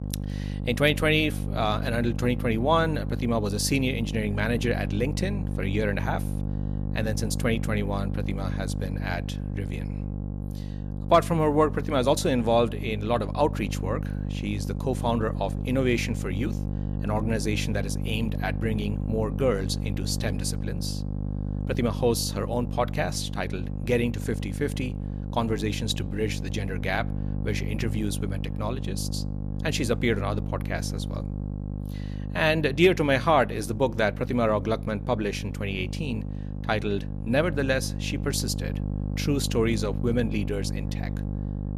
uh, and until 2021, pratima was a senior engineering manager at linkedin for a year and a half, and then since 2021, pratima has been at rivian. apart from her work, pratima is also involved in a lot of outreach work. she is the co-founder of innovation for youth, an organization that is aimed at bringing more girls into stem disciplines. pratima hosts her own podcast titled getting to 50-50, conversations to bridge the gender gap, where she interviews women technologists, and she's appeared on other podcasts as well. And dear to my heart is the book that Pratima Rao published in 2018, titled Nevertheless She Persisted True Stories of Women Leaders in Tech.